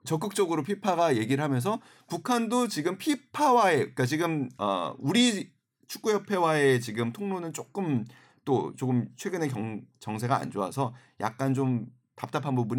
적극적으로 피파가 얘기를 하면서 북한도 지금 피파와의 그러니까 지금 어 우리 축구협회와의 지금 통로는 조금 또 조금 최근에 경, 정세가 안 좋아서 약간 좀 답답한